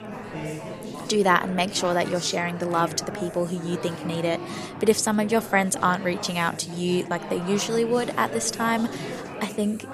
do that and make sure that you're sharing the love to the people who you think need it. But if some of your friends aren't reaching out to you like they usually would at this time, I think